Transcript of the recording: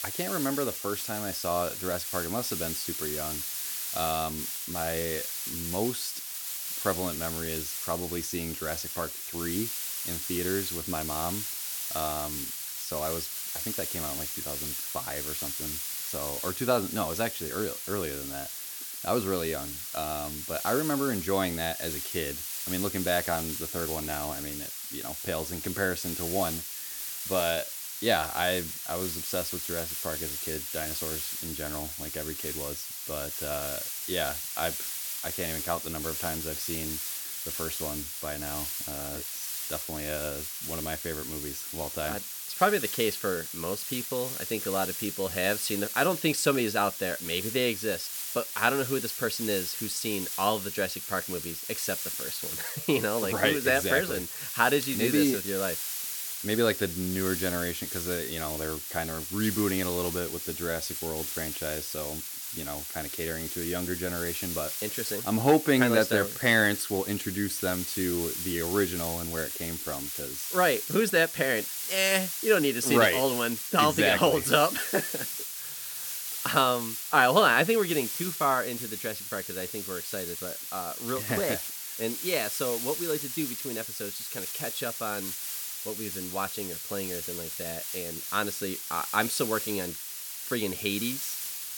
I can't remember the first time I saw Jurassic Park It must have been super young. Um, my most prevalent memory is probably seeing Jurassic Park 3 in theaters with my mom. Um, so I was I think that came out in like 2005 or something so or 2000 no, it was actually early, earlier than that. I was really young. Um, but I remember enjoying that as a kid. I mean, looking back on the third one now, I mean it—you know—pales in comparison to one. But yeah, I—I I was obsessed with Jurassic Park as a kid. Dinosaurs in general, like every kid was. But uh yeah, I—I can't even count the number of times I've seen the first one by now. Uh right. It's definitely a, one of my favorite movies, of all time. Uh, it's probably the case for most people. I think a lot of people have seen. Them. I don't think so many is out there. Maybe they exist. I don't know who this person is who's seen all of the Jurassic Park movies except the first one. you know, like right, who's that exactly. person? How did you maybe, do this with your life? Maybe like the newer generation, because uh, you know, they're kind of rebooting it a little bit with the Jurassic World franchise, so you know, kind of catering to a younger generation. But interesting. I'm hoping kind of like that Star their Wars. parents will introduce them to the original and where it came from because Right. Who's that parent? Eh, you don't need to see right. the old one. Dalzy exactly. holds up. Um, all right, well, hold on. I think we're getting too far into the Jurassic part because I think we're excited. But uh real quick, and yeah, so what we like to do between episodes is just kind of catch up on what we've been watching or playing or anything like that. And honestly, I- I'm still working on freaking Hades.